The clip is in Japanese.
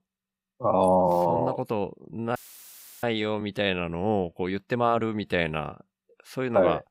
をあ、そんなことないよみたいなのを、こう言って回るみたいな、そういうのが